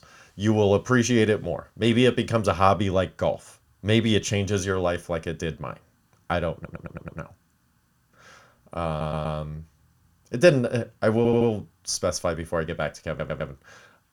you will appreciate it more maybe it becomes a hobby like golf maybe it changes your life like it did mine i don't know um, it didn't i will specify before i get back to kevin